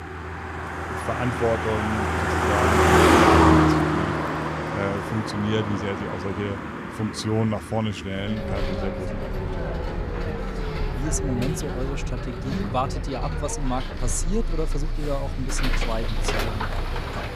Verantwortung sozusagen und je nachdem, wie das für die äh, funktioniert, wie sehr sie auch solche Funktionen nach vorne stellen, kann natürlich sehr großen Einfluss auf den Markt haben. Wie ist im Moment so eure Strategie? Wartet ihr ab, was im Markt passiert oder versucht ihr da auch ein bisschen treibend zu sein?